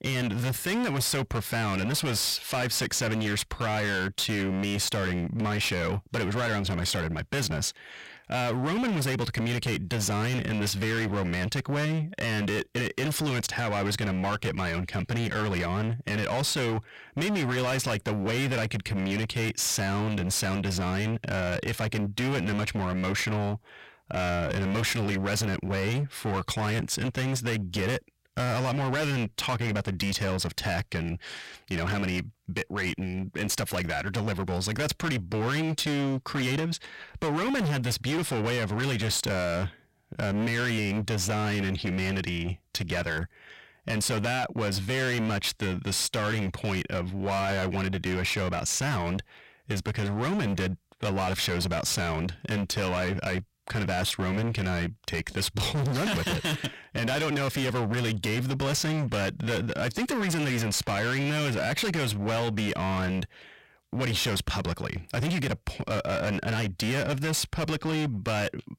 And the thing that was so profound, and this was five, six, seven years prior to me starting my show, but it was right around the time I started my business. Uh, roman was able to communicate design in this very romantic way and it, it influenced how i was going to market my own company early on and it also made me realize like the way that i could communicate sound and sound design uh, if i can do it in a much more emotional uh, an emotionally resonant way for clients and things they get it uh, a lot more rather than talking about the details of tech and you know how many bitrate and and stuff like that or deliverables like that's pretty boring to creatives but Roman had this beautiful way of really just uh, uh, marrying design and humanity together and so that was very much the the starting point of why I wanted to do a show about sound is because Roman did a lot of shows about sound until I, I Kind of asked Roman, "Can I take this ball and run with it?" and I don't know if he ever really gave the blessing, but the, the, I think the reason that he's inspiring though is it actually goes well beyond what he shows publicly. I think you get a, a, a, an idea of this publicly, but